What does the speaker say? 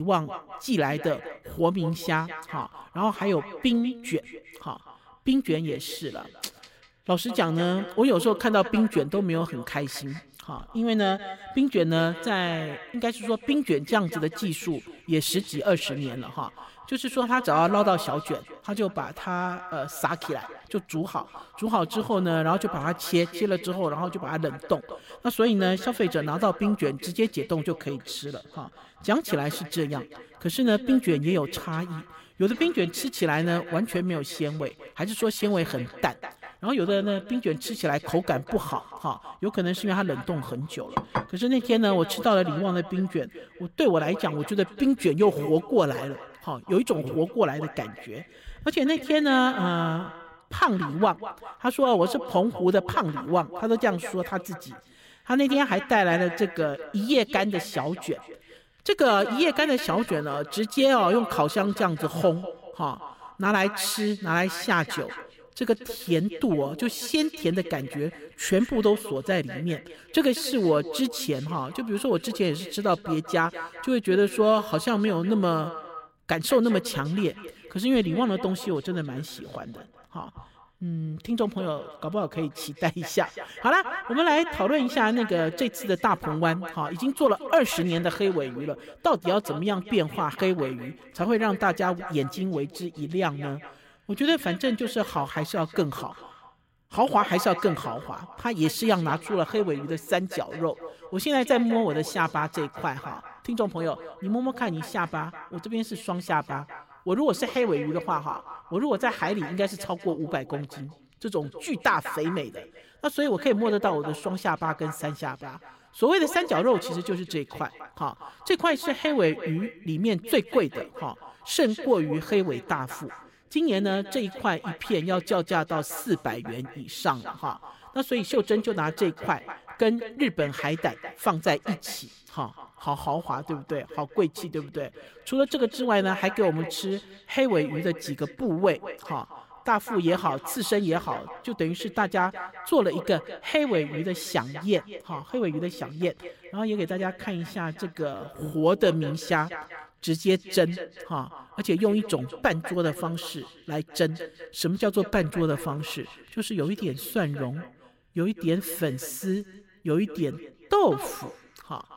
望寄来的活明虾，哈，然后还有冰卷，哈，冰卷也是了。老实讲呢，我有时候看到冰卷都没有很开心，哈、啊，因为呢，冰卷呢，在应该是说冰卷这样子的技术也十几二十年了，哈、啊，就是说他只要捞到小卷，他就把它呃撒起来，就煮好，煮好之后呢，然后就把它切，切了之后，然后就把它冷冻。那所以呢，消费者拿到冰卷直接解冻就可以吃了，哈、啊，讲起来是这样，可是呢，冰卷也有差异，有的冰卷吃起来呢完全没有纤维，还是说纤味很淡。然后有的呢，冰卷吃起来口感不好，哈、哦，有可能是因为它冷冻很久了。可是那天呢，我吃到了李旺的冰卷，我对我来讲，我觉得冰卷又活过来了，哈、哦，有一种活过来的感觉。而且那天呢，呃，胖李旺他说我是澎湖的胖李旺，他都这样说他自己。他那天还带来了这个一夜干的小卷，这个一夜干的小卷呢，直接哦用烤箱这样子烘，哈、哦，拿来吃，拿来下酒。这个甜度哦，就鲜甜的感觉全部都锁在里面。这个是我之前哈，就比如说我之前也是吃到别家，就会觉得说好像没有那么感受那么强烈。可是因为李旺的东西，我真的蛮喜欢的哈。嗯，听众朋友搞不好可以期待一下。好啦，我们来讨论一下那个这次的大鹏湾哈，已经做了二十年的黑尾鱼了，到底要怎么样变化黑尾鱼才会让大家眼睛为之一亮呢？我觉得反正就是好，还是要更好，豪华还是要更豪华。它也是要拿出了黑尾鱼的三角肉。我现在在摸我的下巴这一块哈，听众朋友，你摸摸看你下巴。我这边是双下巴。我如果是黑尾鱼的话哈，我如果在海里应该是超过五百公斤这种巨大肥美的。那所以我可以摸得到我的双下巴跟三下巴。所谓的三角肉其实就是这一块哈，这块是黑尾鱼里面最贵的哈，胜过于黑尾大富。今年呢，这一块一片要叫价到四百元以上了哈。那所以秀珍就拿这块跟日本海胆放在一起哈，好豪华对不对？好贵气对不对？除了这个之外呢，还给我们吃黑尾鱼的几个部位哈，大腹也好，刺身也好，就等于是大家做了一个黑尾鱼的响宴哈，黑尾鱼的响宴。然后也给大家看一下这个活的明虾，直接蒸。哈，而且用一种半桌的方式来蒸。什么叫做半桌的方式？就是有一点蒜蓉，有一点粉丝，有一点豆腐。哈